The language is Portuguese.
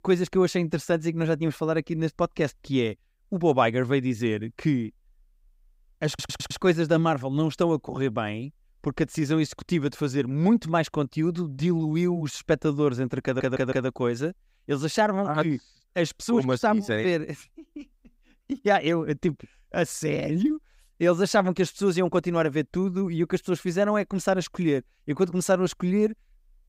coisas que eu achei interessantes e que nós já tínhamos falado aqui neste podcast que é o Bob Iger vai dizer que as coisas da Marvel não estão a correr bem porque a decisão executiva de fazer muito mais conteúdo diluiu os espectadores entre cada coisa. Eles acharam ah, que tu... as pessoas ver. yeah, eu tipo a sério, eles achavam que as pessoas iam continuar a ver tudo e o que as pessoas fizeram é começar a escolher e quando começaram a escolher